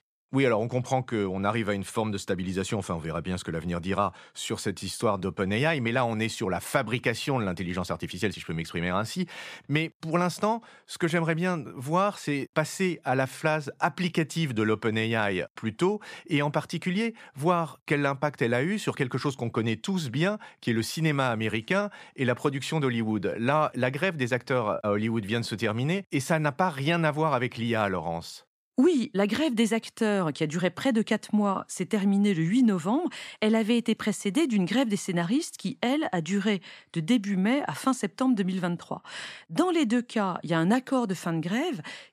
Oui, alors on comprend qu'on arrive à une forme de stabilisation, enfin on verra bien ce que l'avenir dira sur cette histoire d'OpenAI, mais là on est sur la fabrication de l'intelligence artificielle, si je peux m'exprimer ainsi. Mais pour l'instant, ce que j'aimerais bien voir, c'est passer à la phase applicative de l'OpenAI plutôt, et en particulier voir quel impact elle a eu sur quelque chose qu'on connaît tous bien, qui est le cinéma américain et la production d'Hollywood. Là, la grève des acteurs à Hollywood vient de se terminer, et ça n'a pas rien à voir avec l'IA, Laurence. Oui, la grève des acteurs qui a duré près de quatre mois s'est terminée le 8 novembre. Elle avait été précédée d'une grève des scénaristes qui, elle, a duré de début mai à fin septembre 2023. Dans les deux cas, il y a un accord de fin de grève